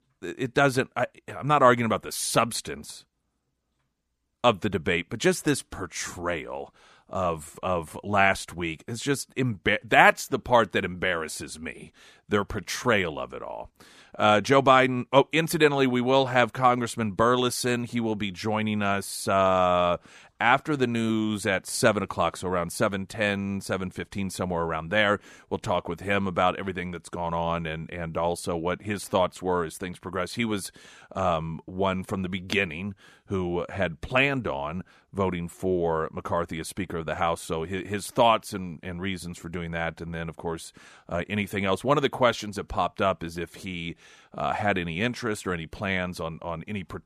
it doesn't. I, I'm not arguing about the substance of the debate, but just this portrayal. Of, of last week is just that's the part that embarrasses me their portrayal of it all. Uh, Joe Biden. Oh, incidentally, we will have Congressman Burleson. He will be joining us uh, after the news at seven o'clock. So around seven ten, seven fifteen, somewhere around there, we'll talk with him about everything that's gone on and and also what his thoughts were as things progress. He was um, one from the beginning who had planned on voting for McCarthy as speaker of the house so his thoughts and, and reasons for doing that and then of course uh, anything else one of the questions that popped up is if he uh, had any interest or any plans on on any